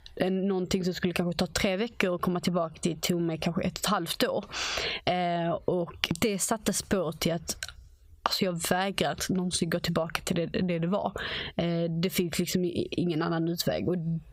Någonting som skulle kanske ta tre veckor att komma tillbaka till tog mig kanske ett och ett halvt år. Eh, och det satte spår till att alltså jag att någonsin gå tillbaka till det det, det var. Eh, det finns liksom ingen annan utväg. Och